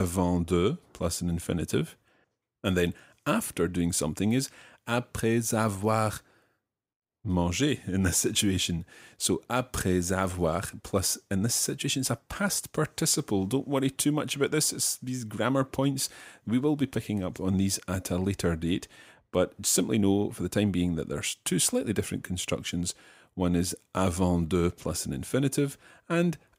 de plus an infinitive, and then after doing something is après avoir mangé in this situation. So après avoir plus in this situation is a past participle. Don't worry too much about this. It's these grammar points we will be picking up on these at a later date. But simply know for the time being that there's two slightly different constructions. One is avant de plus an infinitive and